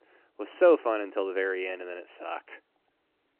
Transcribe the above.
was so fun until the very end, and then it sucked.